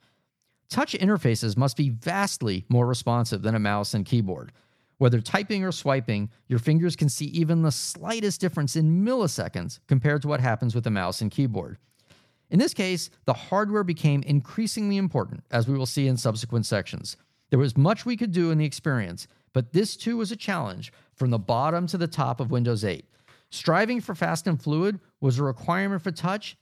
Touch interfaces must be vastly more responsive than a mouse and keyboard. Whether typing or swiping, your fingers can see even the slightest difference in milliseconds compared to what happens with a mouse and keyboard. In this case, the hardware became increasingly important, as we will see in subsequent sections. There was much we could do in the experience, but this too was a challenge from the bottom to the top of Windows 8. Striving for fast and fluid. Was a requirement for touch